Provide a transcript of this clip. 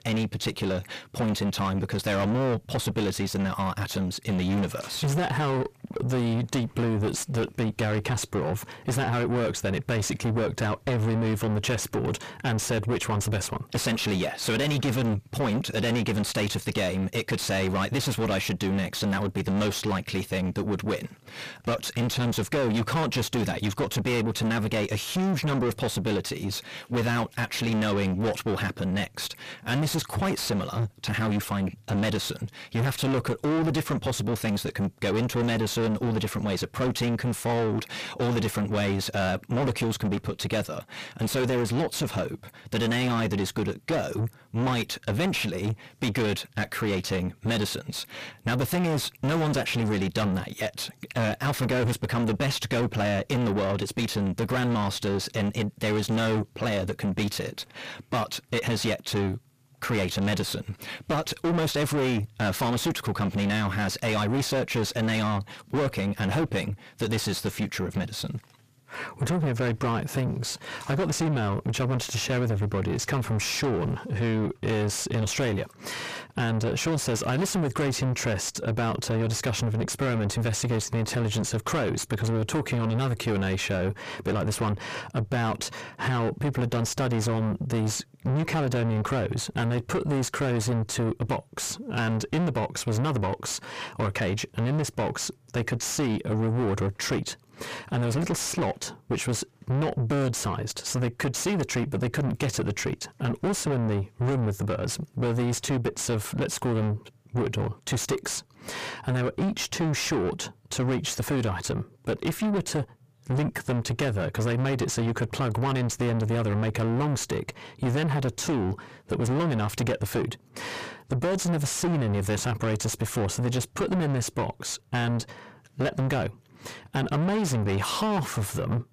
any particular point in time because there are more possibilities than there are atoms in the universe. is that how the deep blue that's, that beat gary kasparov? is that how it works then? it basically worked out every move on the chessboard and said which one's the best one? essentially yes. Yeah. so at any given point, at any given state of the game, it could say, right, this is what i should do next and that would be the most likely thing that would win. but in terms of go, you can't just do that. you've got to be able to navigate a huge number of possibilities. Without actually knowing what will happen next. And this is quite similar to how you find a medicine. You have to look at all the different possible things that can go into a medicine, all the different ways a protein can fold, all the different ways uh, molecules can be put together. And so there is lots of hope that an AI that is good at Go. Might eventually be good at creating medicines. Now, the thing is, no one's actually really done that yet. Uh, AlphaGo has become the best Go player in the world. It's beaten the grandmasters, and it, there is no player that can beat it, but it has yet to create a medicine. But almost every uh, pharmaceutical company now has AI researchers, and they are working and hoping that this is the future of medicine we're talking about very bright things i got this email which i wanted to share with everybody it's come from sean who is in australia and uh, sean says i listened with great interest about uh, your discussion of an experiment investigating the intelligence of crows because we were talking on another q&a show a bit like this one about how people had done studies on these new caledonian crows and they'd put these crows into a box and in the box was another box or a cage and in this box they could see a reward or a treat and there was a little slot which was not bird-sized so they could see the treat but they couldn't get at the treat and also in the room with the birds were these two bits of let's call them wood or two sticks and they were each too short to reach the food item but if you were to link them together because they made it so you could plug one into the end of the other and make a long stick you then had a tool that was long enough to get the food the birds had never seen any of this apparatus before so they just put them in this box and let them go and amazingly, half of them